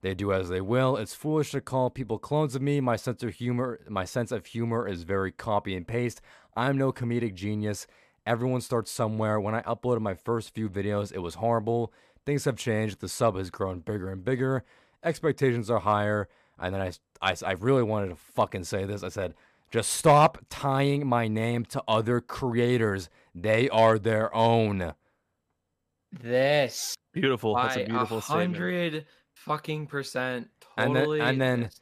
They do as they will. It's foolish to call people clones of me. My sense of humor, my sense of humor is very copy and paste. I'm no comedic genius. Everyone starts somewhere. When I uploaded my first few videos, it was horrible. Things have changed. The sub has grown bigger and bigger. Expectations are higher and then I, I, I really wanted to fucking say this i said just stop tying my name to other creators they are their own this beautiful by that's a beautiful story 100 statement. fucking percent totally and then, and then